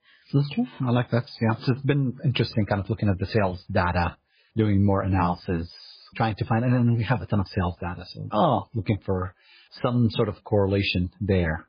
Okay. I like that. Yeah, it's been interesting, kind of looking at the sales data, doing more analysis, trying to find. And then we have a ton of sales data, so oh, looking for some sort of correlation there.